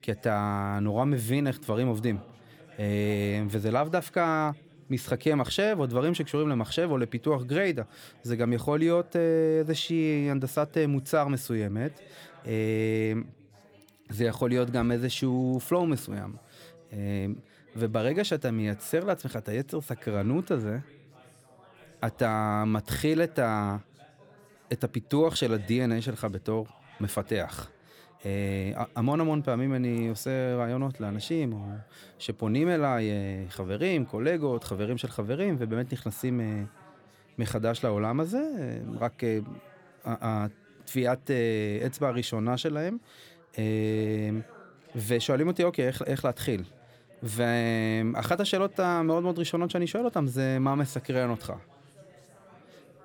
כי אתה נורא מבין איך דברים עובדים. וזה לאו דווקא משחקי מחשב או דברים שקשורים למחשב או לפיתוח גריידה, זה גם יכול להיות איזושהי הנדסת מוצר מסוימת, זה יכול להיות גם איזשהו פלואו מסוים. וברגע שאתה מייצר לעצמך את היצר סקרנות הזה, אתה מתחיל את, ה, את הפיתוח של ה-DNA שלך בתור מפתח. המון המון פעמים אני עושה רעיונות לאנשים או שפונים אליי, חברים, קולגות, חברים של חברים, ובאמת נכנסים מחדש לעולם הזה, רק הטביעת אצבע הראשונה שלהם, ושואלים אותי אוקיי, איך, איך להתחיל? ואחת השאלות המאוד מאוד ראשונות שאני שואל אותם זה מה מסקרן אותך.